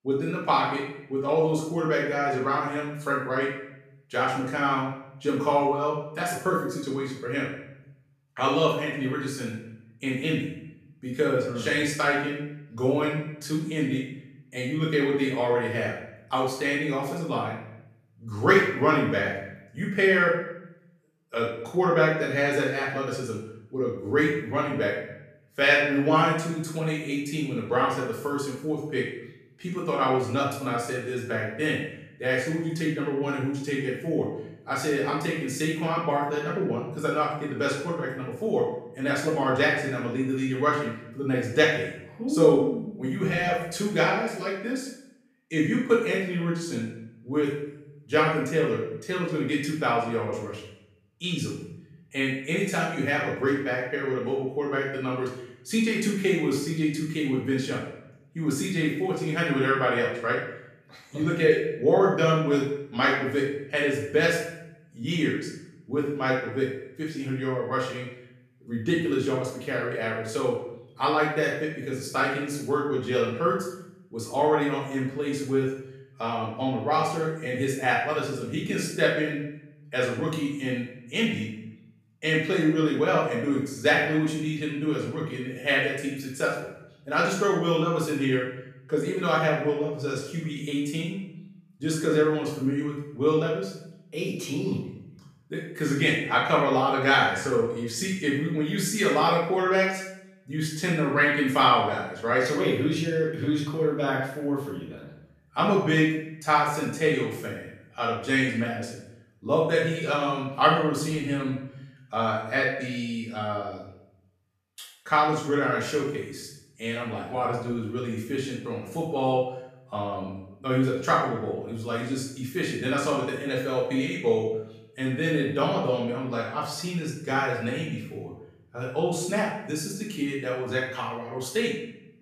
within the pocket, with all those quarterback guys around him: Frank Wright, Josh McCown, Jim Caldwell. That's a perfect situation for him. I love Anthony Richardson in Indy because mm. Shane Steichen going to Indy, and you look at what they already have: outstanding offensive line, great running back. You pair a quarterback that has that athleticism with a great running back. Fad, rewind to 2018 when the Browns had the first and fourth pick. People thought I was nuts when I said this back then. They asked who would you take number one and who would you take at four. I said I'm taking Saquon Barkley at number one because I know I could get the best quarterback at number four, and that's Lamar Jackson. I'm gonna lead the league in rushing for the next decade. Ooh. So when you have two guys like this, if you put Anthony Richardson with Jonathan Taylor, Taylor's gonna get 2,000 yards rushing easily. And anytime you have a great back pair with a mobile quarterback, the numbers, CJ2K was CJ2K with Vince Young. He was CJ1400 with everybody else, right? you look at Warwick done with Michael Vick. Had his best years with Michael Vick. 1,500-yard rushing, ridiculous yards per carry average. So I like that fit because of Steichen's work with Jalen Hurts, was already on, in place with um, on the roster, and his athleticism. He can step in as a rookie in Indy, and play really well, and do exactly what you need him to do as a rookie, and have that team successful. And I'll just throw Will Levis in here because even though I have Will Levis as QB eighteen, just because everyone's familiar with Will Levis eighteen. Because again, I cover a lot of guys, so you see, if we, when you see a lot of quarterbacks, you tend to rank and file guys, right? So wait, who's your who's quarterback four for you then? I'm a big Todd Senteo fan out of James Madison. Love that he. um I remember seeing him. Uh, at the uh, college gridiron showcase. And I'm like, wow, this dude is really efficient throwing the football. Um, no, he was at the Tropical Bowl. He was like, he's just efficient. Then I saw him at the NFL PA Bowl. And then it dawned on me, I was like, I've seen this guy's name before. I like, oh, snap, this is the kid that was at Colorado State.